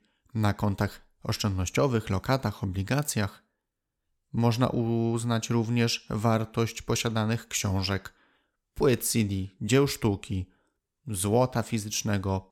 na kontach oszczędnościowych, lokatach, obligacjach. Można uznać również wartość posiadanych książek, płyt CD, dzieł sztuki, złota fizycznego,